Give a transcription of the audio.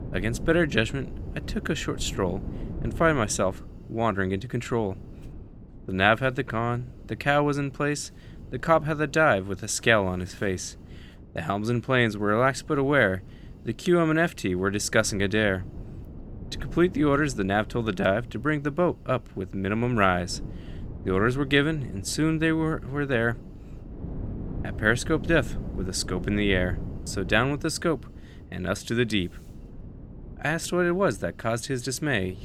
Against better judgment, I took a short stroll and find myself wandering into control. The nav had the con, the cow was in place, the cop had the dive with a scale on his face. The helms and planes were relaxed, but aware. The QM and FT were discussing a dare. To complete the orders, the nav told the dive to bring the boat up with minimum rise. The orders were given, and soon they were, were there. At periscope depth, with a scope in the air, so down with the scope, and us to the deep. I asked what it was that caused his dismay.